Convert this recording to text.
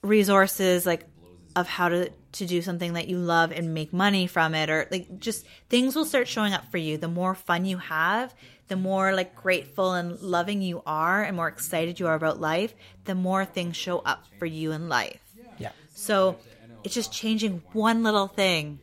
resources like of how to to do something that you love and make money from it or like just things will start showing up for you the more fun you have the more like grateful and loving you are and more excited you are about life the more things show up for you in life yeah so it's just changing one little thing